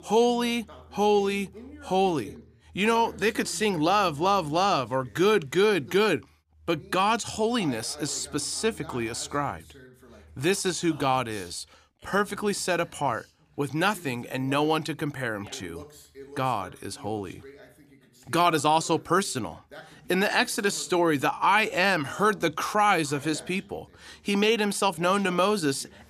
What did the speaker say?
Holy, holy, holy. You know, they could sing love, love, love, or good, good, good, but God's holiness is specifically ascribed. This is who God is perfectly set apart, with nothing and no one to compare him to. God is holy. God is also personal. In the Exodus story, the I Am heard the cries of his people. He made himself known to Moses,